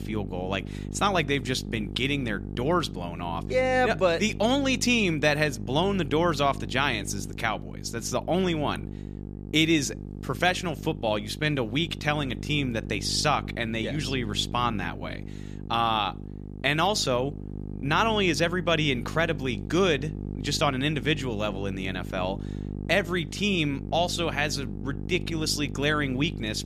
field goal. Like it's not like they've just been getting their doors blown off. Yeah, no, but the only team that has blown the doors off the Giants is the Cowboys. That's the only one. It is professional football. You spend a week telling a team that they suck, and they yes. usually respond that way. Uh, and also. Not only is everybody incredibly good just on an individual level in the NFL, every team also has a ridiculously glaring weakness